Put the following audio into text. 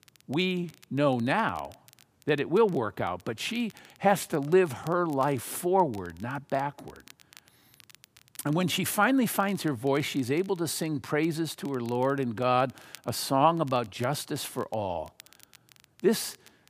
We know now that it will work out, but she has to live her life forward, not backward. And when she finally finds her voice, she's able to sing praises to her Lord and God, a song about justice for all. This